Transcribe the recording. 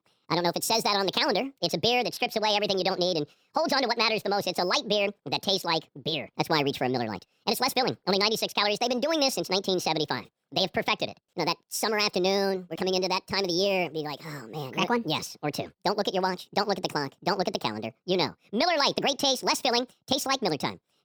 i don't know if it says that on the calendar it's a beer that strips away everything you don't need and holds on to what matters the most it's a light beer that tastes like beer that's why i reach for a miller light and it's less filling only 96 calories they've been doing this since 1975 they have perfected it you know that summer afternoon we're coming into that time of the year be like oh man crack one yes or two don't look at your watch don't look at the clock don't look at the calendar you know miller light the great taste less filling tastes like miller time